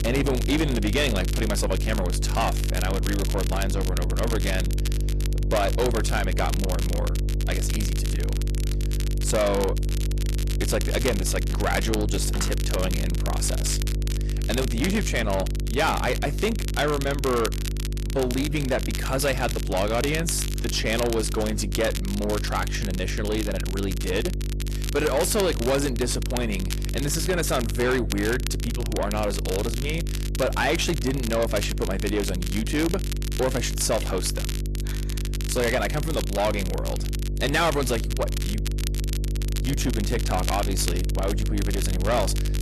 and even even in the beginning like putting myself on camera was tough and i would re-record lines over and over and over again but over time it got more and more i guess easy to do so it's like again this like gradual just tiptoeing in process and then with the youtube channel yeah i i think i remember Believing that because I had the blog audience, the channel was going to get more traction initially than it really did. But it also like wasn't disappointing. And this is gonna sound very weird to people who are not as old as me, but I actually didn't know if I should put my videos on YouTube or if I should self-host them. So like, again, I come from the blogging world. And now everyone's like, what you YouTube and TikTok, obviously. Why would you put your videos anywhere else?